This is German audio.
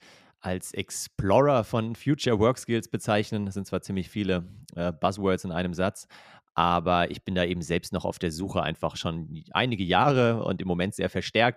als Explorer von Future Work Skills bezeichnen. Das sind zwar ziemlich viele Buzzwords in einem Satz aber ich bin da eben selbst noch auf der Suche einfach schon einige Jahre und im Moment sehr